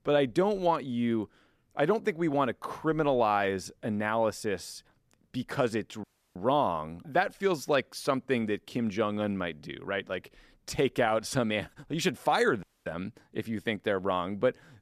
But I don't want you, I don't think we want to criminalize analysis. Because it's wrong, that feels like something that Kim Jong un might do, right? Like, take out some. Animal. You should fire them if you think they're wrong, but